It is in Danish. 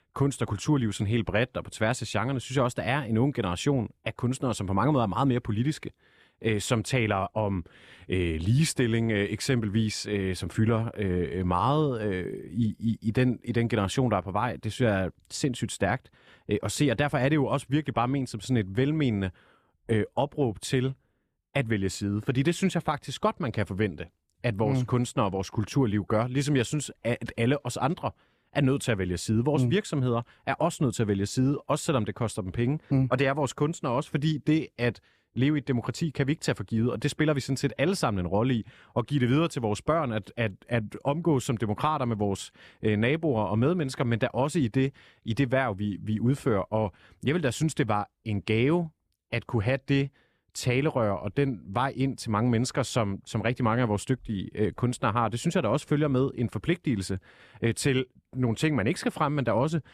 kunst- og kulturliv sådan helt bredt og på tværs af genrerne, synes jeg også, der er en ung generation af kunstnere, som på mange måder er meget mere politiske, øh, som taler om øh, ligestilling øh, eksempelvis, øh, som fylder øh, meget øh, i, i, i, den, i den generation, der er på vej. Det synes jeg er sindssygt stærkt øh, at se. Og derfor er det jo også virkelig bare ment som sådan et velmenende øh, opråb til, at vælge side. Fordi det synes jeg faktisk godt, man kan forvente at vores mm. kunstner og vores kulturliv gør. Ligesom jeg synes, at alle os andre er nødt til at vælge side. Vores mm. virksomheder er også nødt til at vælge side, også selvom det koster dem penge. Mm. Og det er vores kunstnere også, fordi det at leve i et demokrati, kan vi ikke tage for givet, og det spiller vi sådan set alle sammen en rolle i, at give det videre til vores børn, at, at, at omgås som demokrater med vores øh, naboer og medmennesker, men der også i det i det værv, vi vi udfører. Og jeg vil da synes, det var en gave, at kunne have det Talerør og den vej ind til mange mennesker, som som rigtig mange af vores dygtige øh, kunstnere har. Det synes jeg, der også følger med en forpligtelse øh, til nogle ting man ikke skal fremme, men der er også